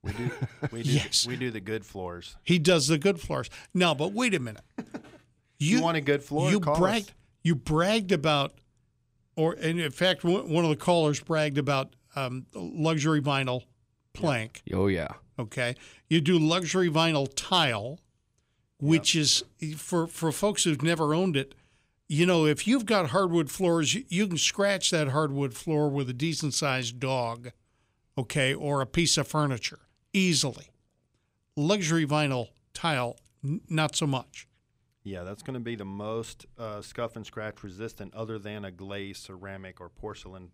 we do. We do, yes. we do the good floors. He does the good floors. No, but wait a minute. You, you want a good floor? You call bra- us. You bragged about, or and in fact, one of the callers bragged about um, luxury vinyl plank. Yeah. Oh, yeah. Okay. You do luxury vinyl tile, yeah. which is for, for folks who've never owned it. You know, if you've got hardwood floors, you can scratch that hardwood floor with a decent sized dog, okay, or a piece of furniture easily. Luxury vinyl tile, n- not so much. Yeah, that's going to be the most uh, scuff and scratch resistant other than a glaze ceramic or porcelain